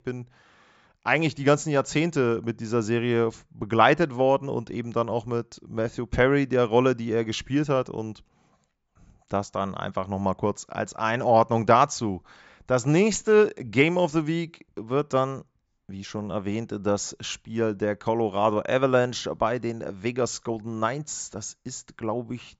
bin eigentlich die ganzen Jahrzehnte mit dieser Serie begleitet worden und eben dann auch mit Matthew Perry, der Rolle, die er gespielt hat. Und das dann einfach noch mal kurz als Einordnung dazu. Das nächste Game of the Week wird dann, wie schon erwähnt, das Spiel der Colorado Avalanche bei den Vegas Golden Knights. Das ist, glaube ich,